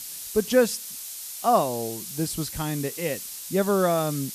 but just oh this was kind of it you ever um